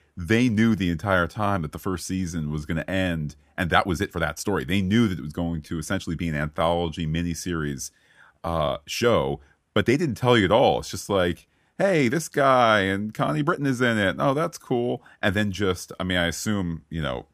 they knew the entire time that the first season was going to end and that was it for that story. They knew that it was going to essentially be an anthology miniseries uh show, but they didn't tell you at all. It's just like, hey, this guy and Connie Britton is in it. Oh, no, that's cool. And then just, I mean, I assume, you know,